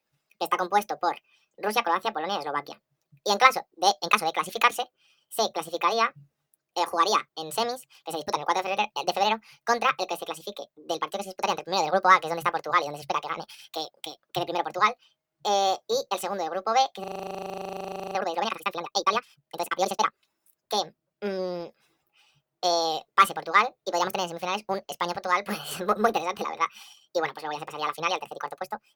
que está compuesto por Rusia, Croacia, Polonia y Eslovaquia. Y en caso, de, en caso de clasificarse, se clasificaría, eh, jugaría en semis, que se disputan el 4 de febrero. De febrero contra el que se clasifique del partido que se disputaría entre el primero del grupo a, que es donde está portugal, y donde se espera que gane, que quede que primero portugal, eh, y el segundo del grupo b, que es el grupo de eslovenia, kazajistán, finlandia e italia. entonces, a priori, se espera que mm, eh, pase portugal y podríamos tener en semifinales un españa-portugal, pues muy, muy interesante, la verdad. Y bueno, pues luego ya se pasaría a la final y al tercer y cuarto puesto,